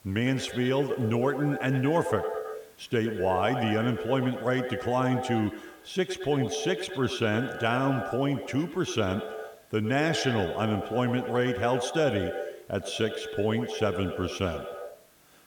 Mansfield, Norton, and Norfolk. Statewide, the unemployment rate declined to 6.6%, down 0.2%. The national unemployment rate held steady at